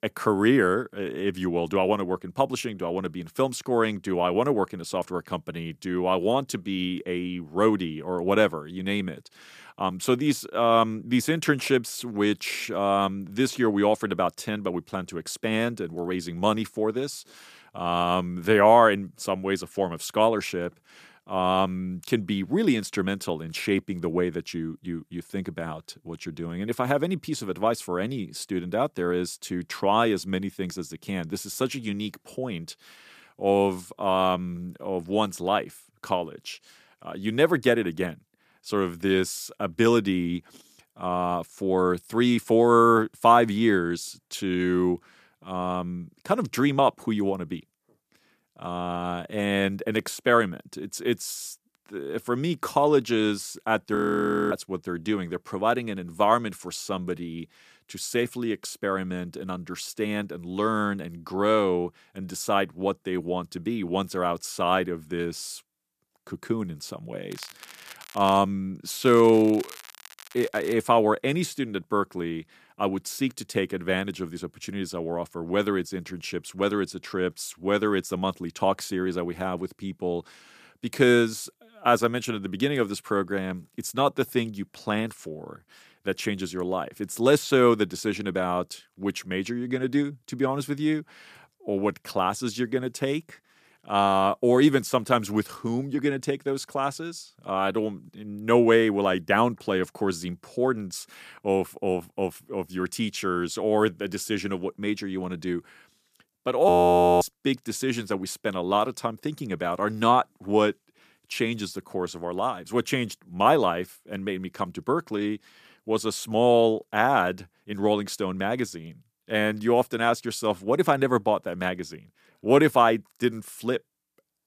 a career, if you will. Do I want to work in publishing? Do I want to be in film scoring? Do I want to work in a software company? Do I want to be a roadie or whatever? You name it. Um, so these um, these internships, which um, this year we offered about ten, but we plan to expand, and we're raising money for this. Um, they are in some ways a form of scholarship. Um, can be really instrumental in shaping the way that you you you think about what you're doing. And if I have any piece of advice for any student out there, is to try as many things as they can. This is such a unique point of um, of one's life, college. Uh, you never get it again. Sort of this ability uh, for three, four, five years to um, kind of dream up who you want to be. Uh, and an experiment. It's it's for me. Colleges at their That's what they're doing. They're providing an environment for somebody to safely experiment and understand and learn and grow and decide what they want to be once they're outside of this cocoon. In some ways, um. So if I were any student at Berkeley i would seek to take advantage of these opportunities that we're offered whether it's internships whether it's the trips whether it's the monthly talk series that we have with people because as i mentioned at the beginning of this program it's not the thing you plan for that changes your life it's less so the decision about which major you're going to do to be honest with you or what classes you're going to take uh, or even sometimes with whom you're going to take those classes uh, i don't in no way will i downplay of course the importance of of of, of your teachers or the decision of what major you want to do but often these big decisions that we spend a lot of time thinking about are not what changes the course of our lives what changed my life and made me come to berkeley was a small ad in rolling stone magazine and you often ask yourself, "What if I never bought that magazine? What if I didn't flip